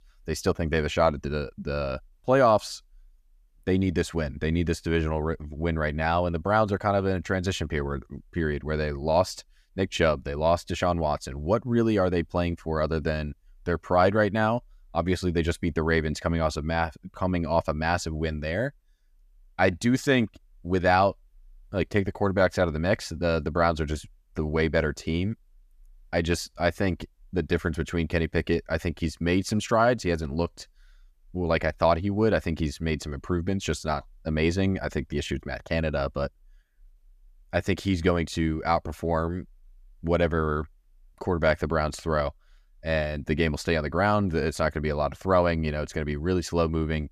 They still think they have a shot at the the playoffs. They need this win. They need this divisional win right now. And the Browns are kind of in a transition period where they lost Nick Chubb, they lost Deshaun Watson. What really are they playing for other than their pride right now? Obviously, they just beat the Ravens, coming off of a ma- coming off a massive win there. I do think without like take the quarterbacks out of the mix, the the Browns are just the way better team. I just I think the difference between Kenny Pickett. I think he's made some strides. He hasn't looked. Well like I thought he would. I think he's made some improvements, just not amazing. I think the issue is Matt Canada, but I think he's going to outperform whatever quarterback the Browns throw. And the game will stay on the ground. It's not going to be a lot of throwing, you know, it's going to be really slow moving.